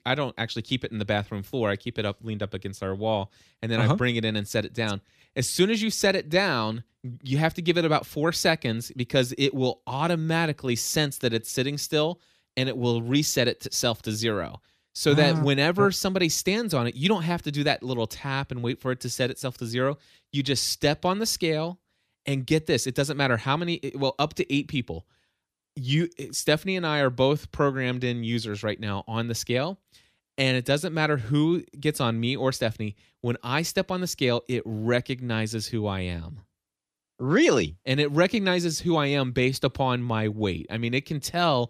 I don't actually keep it in the bathroom floor. I keep it up leaned up against our wall and then uh-huh. I bring it in and set it down. As soon as you set it down, you have to give it about 4 seconds because it will automatically sense that it's sitting still and it will reset itself to zero. So uh-huh. that whenever somebody stands on it, you don't have to do that little tap and wait for it to set itself to zero. You just step on the scale and get this, it doesn't matter how many well up to 8 people you stephanie and i are both programmed in users right now on the scale and it doesn't matter who gets on me or stephanie when i step on the scale it recognizes who i am really and it recognizes who i am based upon my weight i mean it can tell